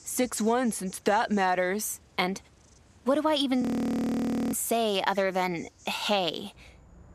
six one since that matters and what do i even say other than hey